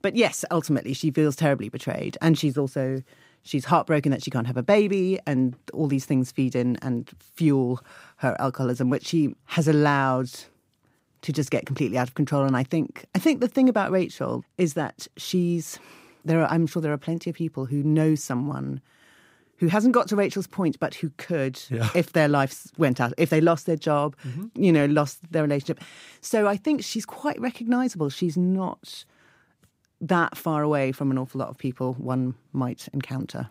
But yes, ultimately she feels terribly betrayed, and she's also she's heartbroken that she can't have a baby, and all these things feed in and fuel her alcoholism, which she has allowed to just get completely out of control. And I think I think the thing about Rachel is that she's there are, i'm sure there are plenty of people who know someone who hasn't got to rachel's point but who could yeah. if their lives went out if they lost their job mm-hmm. you know lost their relationship so i think she's quite recognizable she's not that far away from an awful lot of people one might encounter.